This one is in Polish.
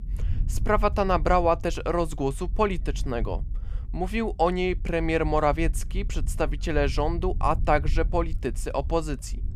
Sprawa ta nabrała też rozgłosu politycznego. Mówił o niej premier Morawiecki, przedstawiciele rządu, a także politycy opozycji.